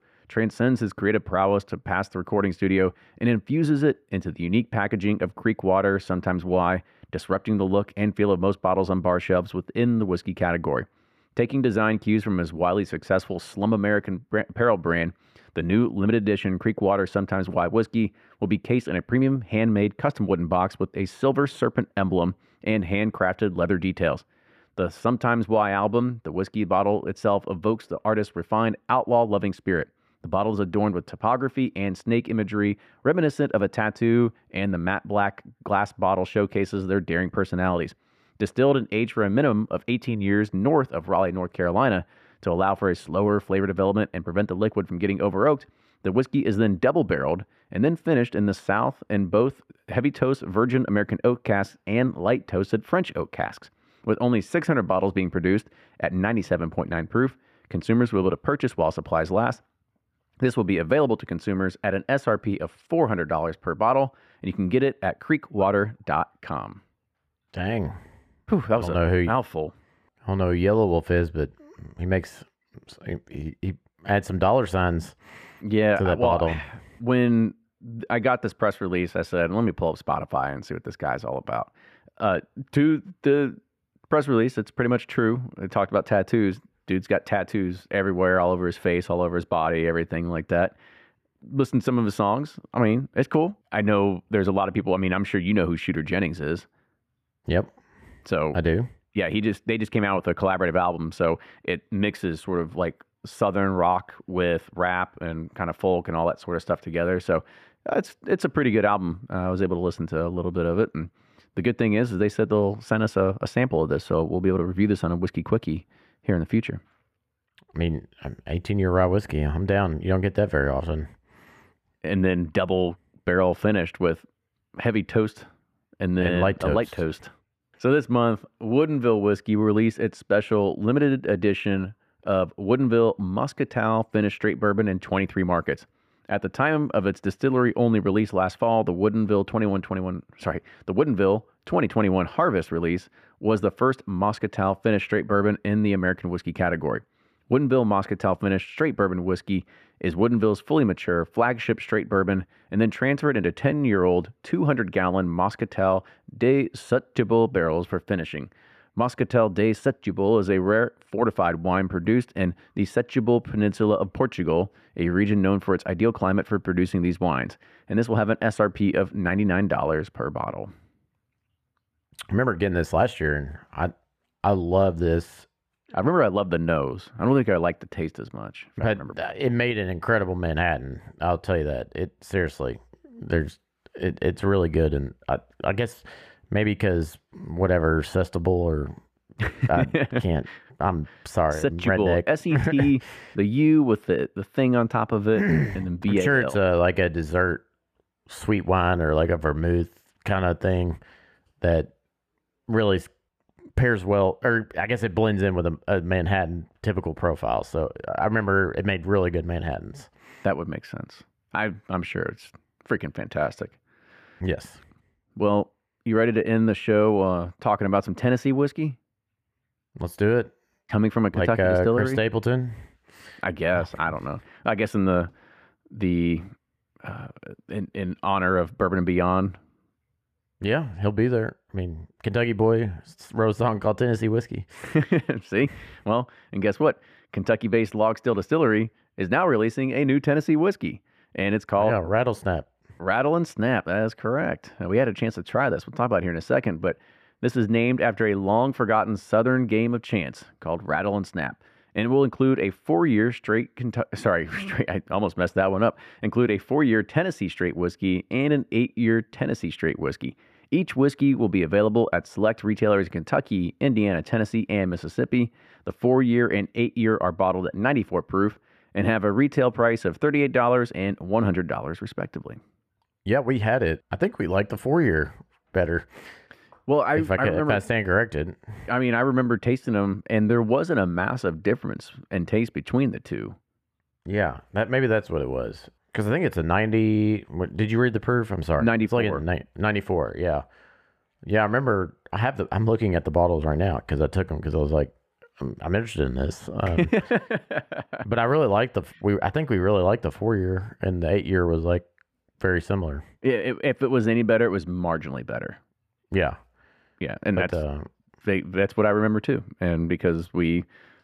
transcends his creative prowess to pass the recording studio and infuses it into the unique packaging of Creek Water Sometimes Y, disrupting the look and feel of most bottles on bar shelves within the whiskey category. Taking design cues from his wildly successful Slum American Apparel brand, brand, the new limited edition Creek Water Sometimes Y whiskey will be cased in a premium handmade custom wooden box with a silver serpent emblem and handcrafted leather details. The Sometimes Why album, the whiskey bottle itself, evokes the artist's refined, outlaw-loving spirit. The bottle is adorned with topography and snake imagery reminiscent of a tattoo, and the matte black glass bottle showcases their daring personalities. Distilled and aged for a minimum of 18 years north of Raleigh, North Carolina, to allow for a slower flavor development and prevent the liquid from getting over-oaked, the whiskey is then double-barreled and then finished in the south in both heavy-toast virgin American oak casks and light-toasted French oak casks. With only 600 bottles being produced at 97.9 proof, consumers will be able to purchase while supplies last. This will be available to consumers at an SRP of $400 per bottle, and you can get it at creekwater.com. Dang. Whew, that was a who, mouthful. I don't know who Yellow Wolf is, but he makes... He, he adds some dollar signs yeah, to that well, bottle. When I got this press release, I said, let me pull up Spotify and see what this guy's all about. Uh, to the press release it's pretty much true they talked about tattoos dude's got tattoos everywhere all over his face all over his body everything like that listen to some of his songs i mean it's cool i know there's a lot of people i mean i'm sure you know who shooter jennings is yep so i do yeah he just they just came out with a collaborative album so it mixes sort of like Southern rock with rap and kind of folk and all that sort of stuff together. So it's it's a pretty good album. Uh, I was able to listen to a little bit of it, and the good thing is, is they said they'll send us a, a sample of this, so we'll be able to review this on a whiskey quickie here in the future. I mean, I'm eighteen year old whiskey, I'm down. You don't get that very often. And then double barrel finished with heavy toast and then and light a toast. light toast. So this month, Woodenville Whiskey will release its special limited edition. Of Woodinville Muscatel finished straight bourbon in 23 markets. At the time of its distillery-only release last fall, the Woodinville 2121, sorry, the Woodinville 2021 Harvest release was the first Muscatel finished straight bourbon in the American whiskey category. Woodinville Muscatel finished straight bourbon whiskey is Woodinville's fully mature flagship straight bourbon, and then transferred into 10-year-old 200-gallon Muscatel de barrels for finishing. Moscatel de Setubal is a rare fortified wine produced in the Setubal Peninsula of Portugal, a region known for its ideal climate for producing these wines. And this will have an SRP of ninety nine dollars per bottle. I remember getting this last year, and I I love this. I remember I loved the nose. I don't think I like the taste as much. I it made an incredible Manhattan. I'll tell you that. It seriously, there's. It, it's really good, and I, I guess maybe because whatever, Cestable or I can't, I'm sorry. Sestable, S-E-T, the U with the, the thing on top of it, and, and then B-A-L. I'm sure it's a, like a dessert, sweet wine, or like a vermouth kind of thing that really pairs well, or I guess it blends in with a, a Manhattan typical profile. So I remember it made really good Manhattans. That would make sense. I I'm sure it's freaking fantastic. Yes, well, you ready to end the show uh, talking about some Tennessee whiskey? Let's do it. Coming from a Kentucky like, uh, distillery, Chris Stapleton. I guess I don't know. I guess in the the uh, in, in honor of bourbon and beyond. Yeah, he'll be there. I mean, Kentucky boy wrote a song called Tennessee whiskey. See, well, and guess what? Kentucky-based Log Still Distillery is now releasing a new Tennessee whiskey, and it's called oh, yeah, Rattlesnap. Rattle and Snap. That is correct. Now we had a chance to try this. We'll talk about it here in a second, but this is named after a long forgotten Southern game of chance called Rattle and Snap, and it will include a four year straight Kentucky. Sorry, I almost messed that one up. Include a four year Tennessee straight whiskey and an eight year Tennessee straight whiskey. Each whiskey will be available at select retailers in Kentucky, Indiana, Tennessee, and Mississippi. The four year and eight year are bottled at 94 proof and have a retail price of $38 and $100, respectively. Yeah, we had it. I think we liked the four year better. Well, I, if, I could, I remember, if I stand fast I mean, I remember tasting them, and there wasn't a massive difference in taste between the two. Yeah, that maybe that's what it was because I think it's a ninety. What, did you read the proof? I'm sorry, ninety four. Like ni- ninety four. Yeah, yeah. I remember. I have the. I'm looking at the bottles right now because I took them because I was like, I'm, I'm interested in this. Um, but I really liked the. We. I think we really liked the four year, and the eight year was like. Very similar. Yeah, if it was any better, it was marginally better. Yeah, yeah, and but, that's uh, they, that's what I remember too. And because we